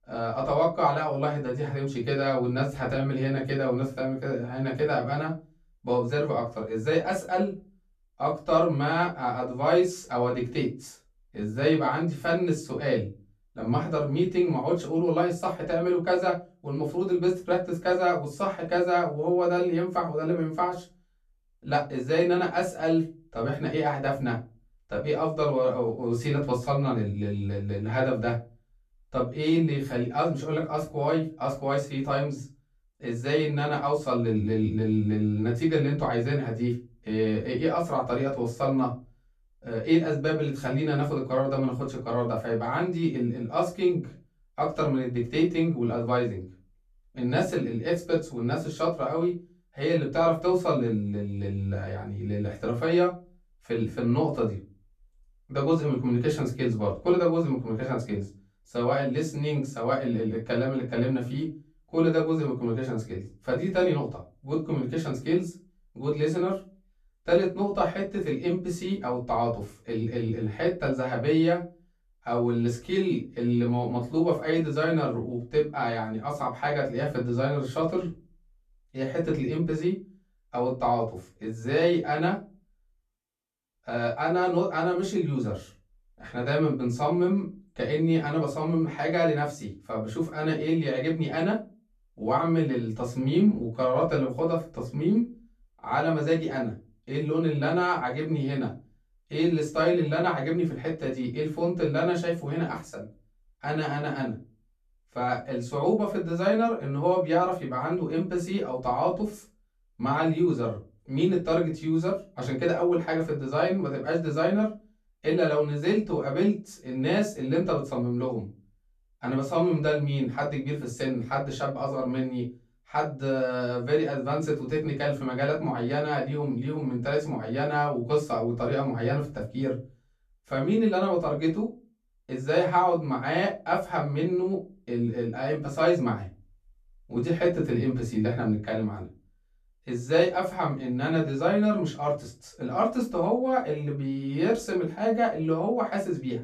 اتوقع لا والله ده دي هتمشي كده والناس هتعمل هنا كده والناس هتعمل كده هنا كده ابقى انا بوبزرف اكتر ازاي اسال اكتر ما ادفايس او أدكتات، ازاي يبقى عندي فن السؤال لما احضر ميتنج ما اقعدش اقول والله الصح تعملوا كذا والمفروض البيست براكتس كذا والصح كذا وهو ده اللي ينفع وده اللي ما ينفعش لا ازاي ان انا اسال طب احنا ايه اهدافنا طب ايه افضل وسيله توصلنا للهدف ده طب ايه اللي يخلي مش اقولك لك اسك واي، اسك واي ثري تايمز، ازاي ان انا اوصل لل... لل... للنتيجه اللي انتوا عايزينها دي؟ إيه, ايه اسرع طريقه توصلنا؟ ايه الاسباب اللي تخلينا ناخد القرار ده ما ناخدش القرار ده؟ فيبقى عندي الاسكينج ال- اكتر من الديكتيتينج والادفايزينج الناس الاكسبرتس والناس الشاطره قوي هي اللي بتعرف توصل لل, لل... يعني للاحترافيه في... في النقطه دي. ده جزء من الكوميونيكيشن سكيلز برضه، كل ده جزء من الكوميونيكيشن سكيلز. سواء الليسننج سواء الـ الكلام اللي اتكلمنا فيه كل ده جزء من الكوميونيكيشن سكيلز فدي تاني نقطه جود كوميونيكيشن سكيلز جود listener تالت نقطه حته empathy او التعاطف الـ الـ الحته الذهبيه او السكيل اللي مطلوبه في اي ديزاينر وبتبقى يعني اصعب حاجه تلاقيها في الديزاينر الشاطر هي حته empathy او التعاطف ازاي انا آه انا انا مش اليوزر احنا دايما بنصمم كأني أنا بصمم حاجة لنفسي فبشوف أنا إيه اللي يعجبني أنا وأعمل التصميم والقرارات اللي باخدها في التصميم على مزاجي أنا، إيه اللون اللي أنا عاجبني هنا؟ إيه الستايل اللي أنا عاجبني في الحتة دي؟ إيه الفونت اللي أنا شايفه هنا أحسن؟ أنا أنا أنا فالصعوبة في الديزاينر إن هو بيعرف يبقى عنده إمباثي أو تعاطف مع اليوزر، مين التارجت يوزر؟ عشان كده أول حاجة في الديزاين ما تبقاش ديزاينر الا لو نزلت وقابلت الناس اللي انت بتصمم لهم انا بصمم ده لمين حد كبير في السن حد شاب اصغر مني حد فيري ادفانسد وتكنيكال في مجالات معينه ليهم ليهم من ثلاثه معينه وقصه وطريقه معينه في التفكير فمين اللي انا بتارجته ازاي هقعد معاه افهم منه الامباسايز معاه ودي حته الأمبسي اللي احنا بنتكلم عنها ازاي افهم ان انا ديزاينر مش ارتست الارتست هو اللي بيرسم الحاجه اللي هو حاسس بيها